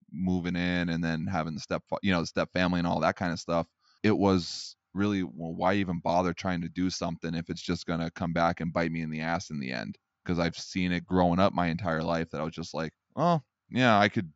moving in, and then having the step, fa- you know, the step family and all that kind of stuff. It was really, well, why even bother trying to do something if it's just gonna come back and bite me in the ass in the end? Because I've seen it growing up my entire life that I was just like, oh yeah, I could